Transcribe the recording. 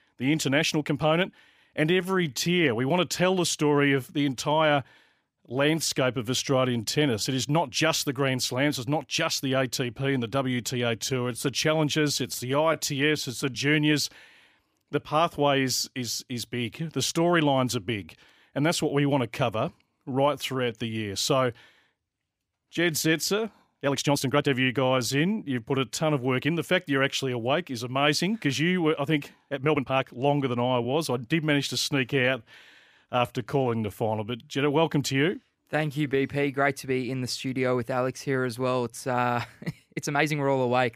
the international component. And every tier. We want to tell the story of the entire landscape of Australian tennis. It is not just the Grand Slams, it's not just the ATP and the WTA Tour, it's the Challengers, it's the ITS, it's the Juniors. The pathway is is, is big, the storylines are big, and that's what we want to cover right throughout the year. So, Jed Zetzer, Alex Johnston, great to have you guys in. You've put a ton of work in. The fact that you're actually awake is amazing because you were, I think, at Melbourne Park, longer than I was, I did manage to sneak out after calling the final. But jetta, welcome to you. Thank you, BP. Great to be in the studio with Alex here as well. It's uh, it's amazing we're all